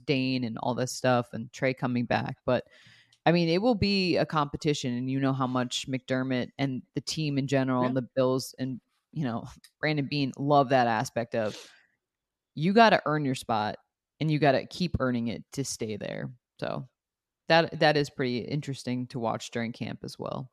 Dane, and all this stuff, and Trey coming back. But I mean, it will be a competition, and you know how much McDermott and the team in general, yeah. and the Bills, and you know Brandon Bean love that aspect of you got to earn your spot, and you got to keep earning it to stay there. So. That, that is pretty interesting to watch during camp as well.